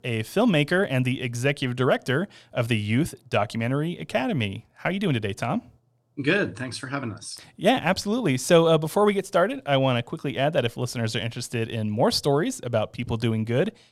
a filmmaker and the executive director of the Youth Documentary Academy. How are you doing today, Tom? Good. Thanks for having us. Yeah, absolutely. So uh, before we get started, I want to quickly add that if listeners are interested in more stories about people doing good